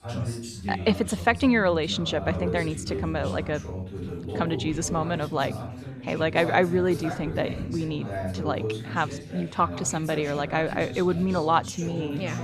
if it's affecting your relationship, I think there needs to come a, like a come to Jesus moment of like, hey, like I, I really do think that we need to like have you talk to somebody or like I, I it would mean a lot to me. Yeah.